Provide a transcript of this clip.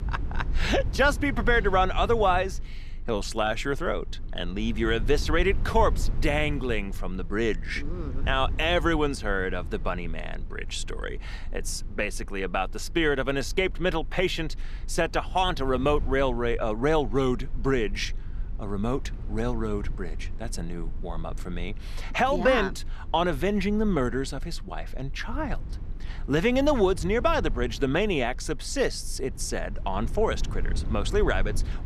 Just be prepared to run, otherwise he'll slash your throat and leave your eviscerated corpse dangling from the bridge. Mm-hmm. Now everyone's heard of the Bunny Man Bridge story. It's basically about the spirit of an escaped mental patient set to haunt a remote rail ra- uh, railroad bridge, a remote railroad bridge. That's a new warm-up for me. Hell-bent yeah. on avenging the murders of his wife and child. Living in the woods nearby the bridge, the maniac subsists, it's said, on forest critters, mostly rabbits,